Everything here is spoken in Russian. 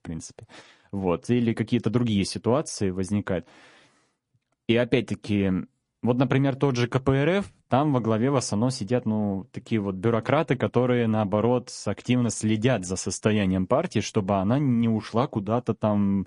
принципе, вот, или какие-то другие ситуации возникают. И опять-таки, вот, например, тот же КПРФ, там во главе в основном сидят, ну, такие вот бюрократы, которые, наоборот, активно следят за состоянием партии, чтобы она не ушла куда-то там